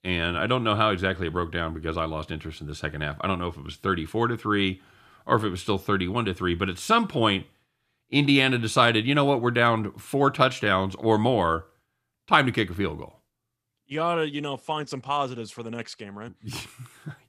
and I don't know how exactly it broke down because I lost interest in the second half. I don't know if it was 34 to 3 or if it was still 31 to 3, but at some point Indiana decided you know what we're down four touchdowns or more time to kick a field goal. You ought to you know find some positives for the next game right?